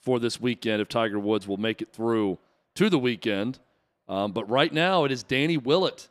for this weekend if tiger woods will make it through to the weekend um, but right now it is danny willett